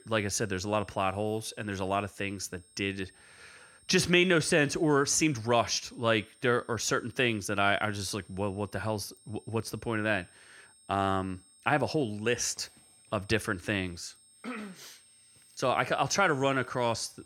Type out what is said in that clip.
like i said there's a lot of plot holes and there's a lot of things that did just made no sense or seemed rushed like there are certain things that i, I just like well, what the hell's what's the point of that um, i have a whole list of different things so I, i'll try to run across th-